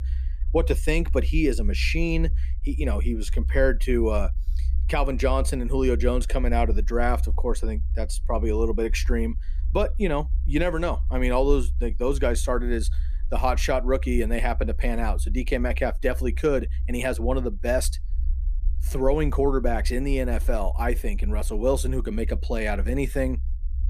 what to think. But he is a machine. He, you know, he was compared to uh, Calvin Johnson and Julio Jones coming out of the draft. Of course, I think that's probably a little bit extreme but you know you never know i mean all those like those guys started as the hot shot rookie and they happened to pan out so dk metcalf definitely could and he has one of the best throwing quarterbacks in the nfl i think and russell wilson who can make a play out of anything